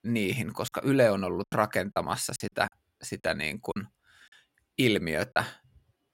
niihin, koska Yle on ollut rakentamassa sitä, sitä niinku ilmiötä,